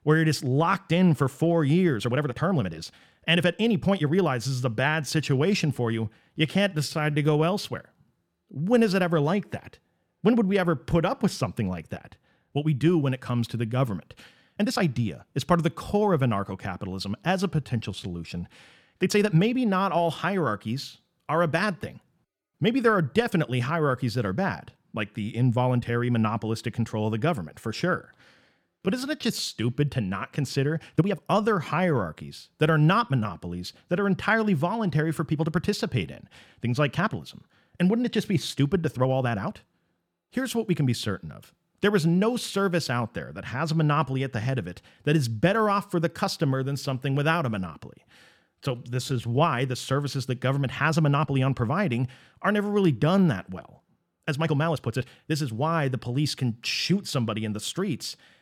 where it is locked in for four years or whatever the term limit is? And if at any point you realize this is a bad situation for you, you can't decide to go elsewhere. When is it ever like that? When would we ever put up with something like that? What we do when it comes to the government. And this idea is part of the core of anarcho capitalism as a potential solution. They'd say that maybe not all hierarchies are a bad thing. Maybe there are definitely hierarchies that are bad. Like the involuntary monopolistic control of the government, for sure. But isn't it just stupid to not consider that we have other hierarchies that are not monopolies that are entirely voluntary for people to participate in? Things like capitalism. And wouldn't it just be stupid to throw all that out? Here's what we can be certain of there is no service out there that has a monopoly at the head of it that is better off for the customer than something without a monopoly. So, this is why the services that government has a monopoly on providing are never really done that well. As Michael Malice puts it, this is why the police can shoot somebody in the streets,